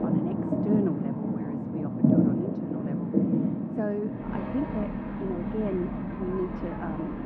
on an external level, whereas we often do it on an internal level. So I think that you know again we need to um,